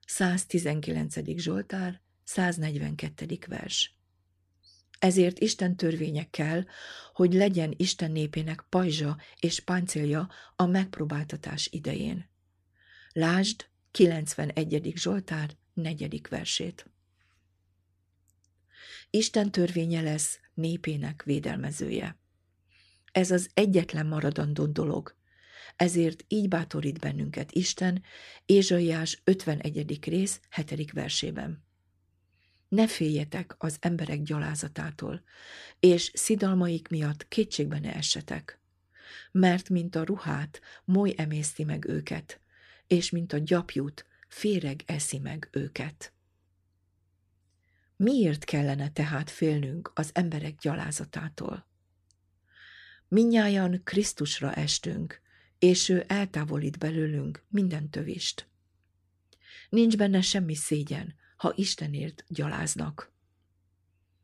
119. zsoltár, 142. vers. Ezért Isten törvények kell, hogy legyen Isten népének pajzsa és páncélja a megpróbáltatás idején. Lásd 91. Zsoltár 4. versét. Isten törvénye lesz népének védelmezője. Ez az egyetlen maradandó dolog. Ezért így bátorít bennünket Isten, Ézsaiás 51. rész 7. versében ne féljetek az emberek gyalázatától, és szidalmaik miatt kétségbe ne esetek, mert mint a ruhát, moly emészti meg őket, és mint a gyapjút, féreg eszi meg őket. Miért kellene tehát félnünk az emberek gyalázatától? Minnyájan Krisztusra estünk, és ő eltávolít belőlünk minden tövist. Nincs benne semmi szégyen, ha Istenért gyaláznak.